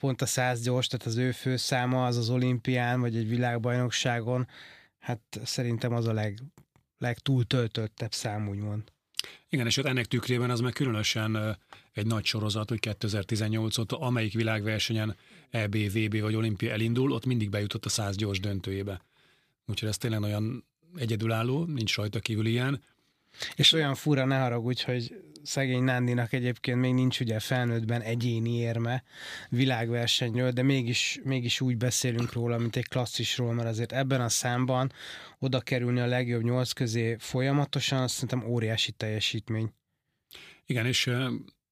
a 100 gyors, tehát az ő fő száma az az olimpián, vagy egy világbajnokságon, hát szerintem az a leg, legtúltöltöttebb szám, úgymond. Igen, és ott ennek tükrében az meg különösen egy nagy sorozat, hogy 2018 óta amelyik világversenyen EB, VB vagy olimpia elindul, ott mindig bejutott a 100 gyors döntőjébe. Úgyhogy ez tényleg olyan egyedülálló, nincs rajta kívül ilyen. És olyan fura, ne haragudj, hogy szegény Nándinak egyébként még nincs ugye felnőttben egyéni érme világversenyről, de mégis, mégis, úgy beszélünk róla, mint egy klasszisról, mert azért ebben a számban oda kerülni a legjobb nyolc közé folyamatosan, azt szerintem óriási teljesítmény. Igen, és